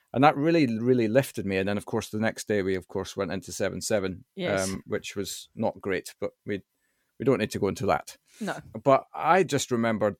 and that really really lifted me and then of course the next day we of course went into 7-7 seven, seven, yes. um, which was not great but we, we don't need to go into that No. but i just remembered